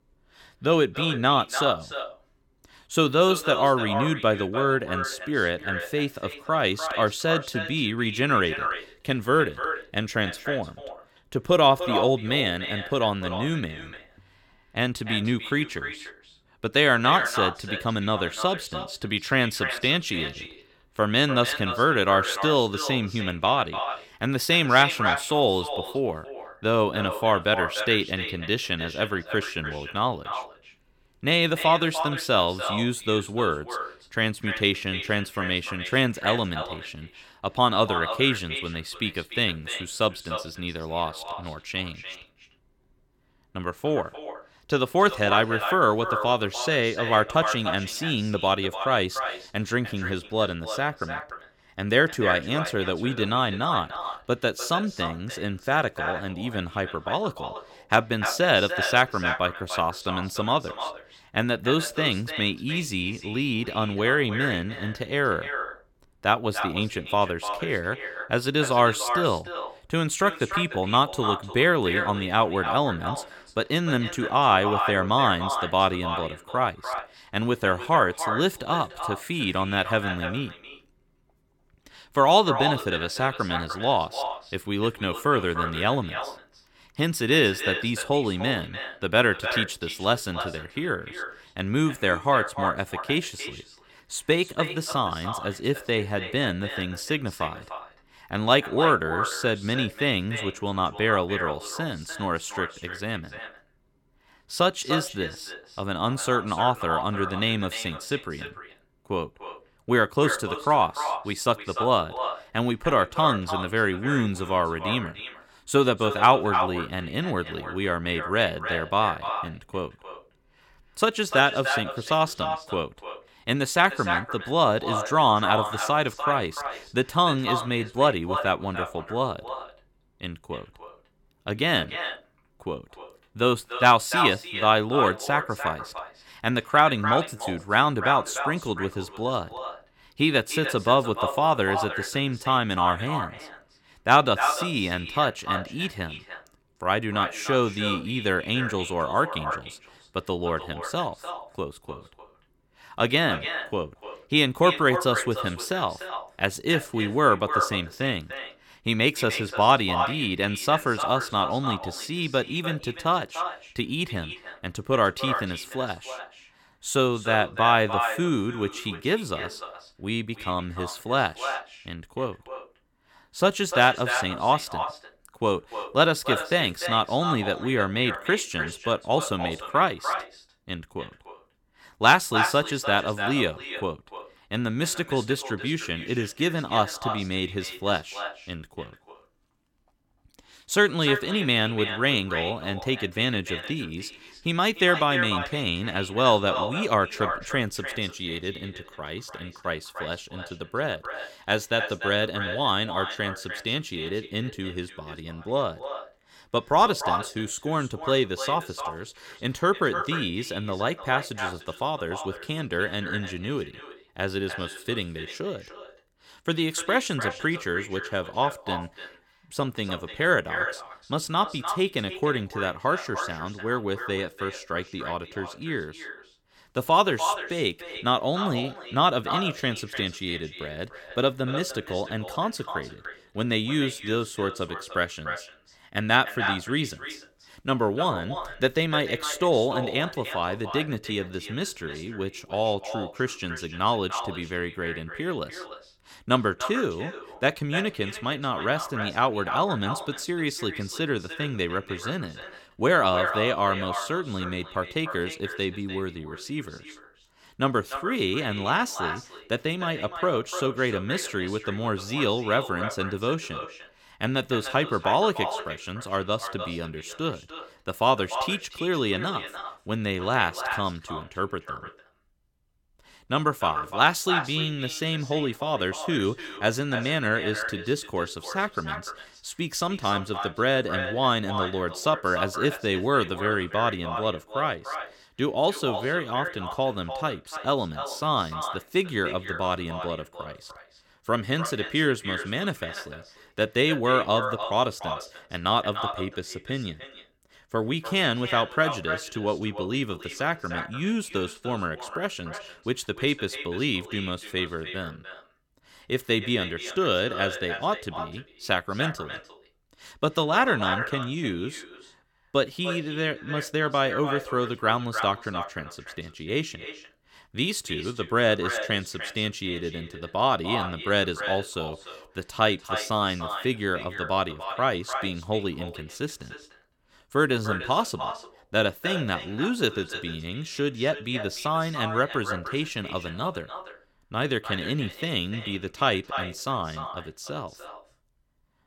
though it be not so. So those that are renewed by the Word and Spirit and faith of Christ are said to be regenerated, converted, and transformed, to put off the old man and put on the new man, and to be new creatures. but they are not said to become another substance, to be transubstantiated, for men thus converted are still the same human body and the same rational soul as before, though in a far better state and condition, as every Christian will acknowledge. Nay, the fathers themselves use those words—transmutation, transformation, transelementation—upon other occasions when they speak of things whose substance is neither lost nor changed. Number four. To the fourth head I refer what the fathers say of our touching and seeing the body of Christ and drinking his blood in the sacrament and thereto I answer that we deny not but that some things emphatical and even hyperbolical have been said of the sacrament by Chrysostom and some others and that those things may easy lead unwary men into error that was the ancient fathers care as it is ours still to instruct the people not to look barely on the outward elements, but in them to eye with their minds the body and blood of Christ, and with their hearts lift up to feed on that heavenly meat. For all the benefit of a sacrament is lost, if we look no further than the elements. Hence it is that these holy men, the better to teach this lesson to their hearers, and move their hearts more efficaciously, spake of the signs as if they had been the things signified. And like orators, said many things which will not bear a literal sense nor a strict examine. Such is this of an uncertain author under the name of St. Cyprian quote, We are close to the cross, we suck the blood, and we put our tongues in the very wounds of our Redeemer, so that both outwardly and inwardly we are made red thereby. Quote. Such is that of St. Chrysostom. Quote, in the sacrament the blood is drawn out of the side of christ the tongue is made bloody with that wonderful blood End quote. again quote, thou seest thy lord sacrificed and the crowding multitude round about sprinkled with his blood he that sits above with the father is at the same time in our hands thou doth see and touch and eat him for i do not show thee either angels or archangels but the lord himself. close quote again, quote, "he incorporates us with himself, as if we were but the same thing; he makes us his body indeed, and suffers us not only to see, but even to touch, to eat him, and to put our teeth in his flesh, so that by the food which he gives us we become his flesh." End quote. such is that of st. austin: quote, "let us give thanks not only that we are made christians, but also made christ." End quote. Lastly, such is that of Leo: quote, "In the mystical distribution it is given us to be made his flesh. End quote. Certainly, if any man would wrangle and take advantage of these, he might thereby maintain as well that we are tra- transubstantiated into Christ and Christ's flesh into the bread, as that the bread and wine are transubstantiated into his body and blood. But protestants who scorn to play the sophisters interpret these and the like passages of the fathers with candour and ingenuity, as it is most fitting they should. For the expressions of preachers which have often something of a paradox must not be taken according to that harsher sound wherewith they at first strike the auditor's ears. The fathers spake not only not of any transubstantiated bread, but of the mystical and consecrated, when they used those sorts of expressions. And that for these reasons. Number one, that they might extol and amplify the dignity of this mystery, which all true Christians acknowledge to be very great and peerless. Number two, that communicants might not rest in the outward elements, but seriously consider the thing they represented, whereof they are most certainly made partakers if they be worthy receivers. Number three, and lastly, that they might approach so great a mystery with the more zeal, reverence, and devotion and that those hyperbolic expressions are thus to be understood the fathers teach clearly enough when they last come to interpret them number five lastly being the same holy fathers who as in the manner is to discourse of sacraments speak sometimes of the bread and wine in the lord's supper as if they were the very body and blood of christ do also very often call them types elements signs the figure of the body and blood of christ from hence it appears most manifestly that they were of the protestants and not of the papists opinion for we can without prejudice to what we believe of the sacrament use those former expressions which the papists believe do most favour them if they be understood as they ought to be sacramentally but the latter none can use but he there must thereby overthrow the groundless doctrine of transubstantiation these two, the bread is transubstantiated into the body, and the bread is also the type, the sign, the figure of the body of Christ, being wholly inconsistent. For it is impossible that a thing that loseth its being should yet be the sign and representation of another, neither can any thing be the type and sign of itself.